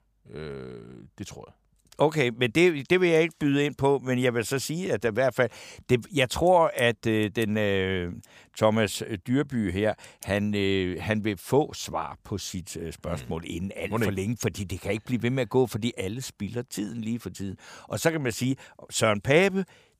det tror jeg. Okay, men det, det vil jeg ikke byde ind på, men jeg vil så sige, at der i hvert fald, det, jeg tror, at øh, den øh, Thomas Dyrby her, han øh, han vil få svar på sit øh, spørgsmål inden alt for længe, fordi det kan ikke blive ved med at gå, fordi alle spilder tiden lige for tiden, og så kan man sige Søren Pape